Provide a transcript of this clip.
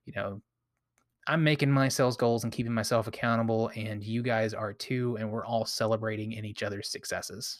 you know I'm making my sales goals and keeping myself accountable, and you guys are too, and we're all celebrating in each other's successes,